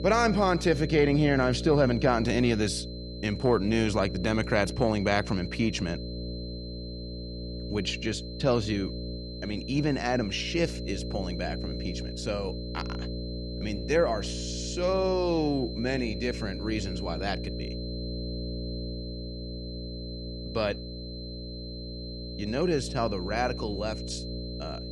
But I'm pontificating here and I still haven't gotten to any of this important news like the Democrats pulling back from impeachment, which just tells you. I mean, even Adam Schiff is pulling back from impeachment. So, I I mean, there are so many different reasons why that could be. But you noticed how the radical left's.